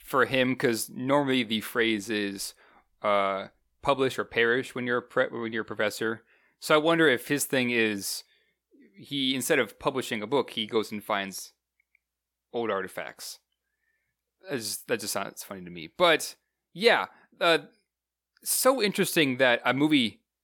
for him, because normally the phrase is uh, "publish or perish" when you're a pre- when you're a professor. So I wonder if his thing is he instead of publishing a book he goes and finds old artifacts that just, that just sounds funny to me but yeah uh, so interesting that a movie